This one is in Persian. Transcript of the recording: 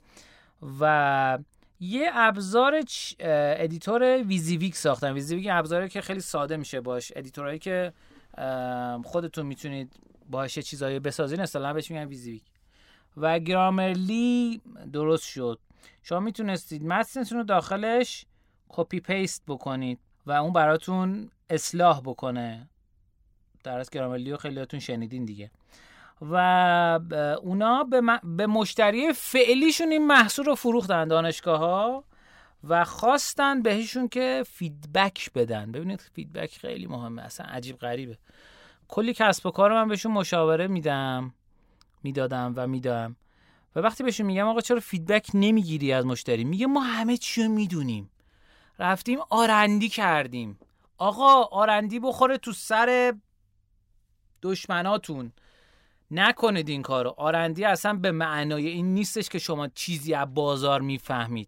و یه ابزار ادیتور ویزیویک ساختم ویزیویک ابزاری که خیلی ساده میشه باش ادیتورهایی که خودتون میتونید باشه چیزهایی بسازی نستالن بهش میگن ویزیویک و گرامرلی درست شد شما میتونستید رو داخلش کپی پیست بکنید و اون براتون اصلاح بکنه در از گراملیو خیلیاتون شنیدین دیگه و اونا به, م... به مشتری فعلیشون این محصول رو فروختن دانشگاه ها و خواستن بهشون که فیدبک بدن ببینید فیدبک خیلی مهمه اصلا عجیب غریبه کلی کسب و کار من بهشون مشاوره میدم میدادم و میدم و وقتی بهشون میگم آقا چرا فیدبک نمیگیری از مشتری میگه ما همه چیو میدونیم رفتیم آرندی کردیم آقا آرندی بخوره تو سر دشمناتون نکنید این کارو آرندی اصلا به معنای این نیستش که شما چیزی از بازار